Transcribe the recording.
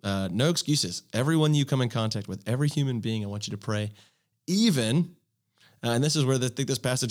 Uh, no excuses. Everyone you come in contact with, every human being, I want you to pray, even, uh, and this is where I think this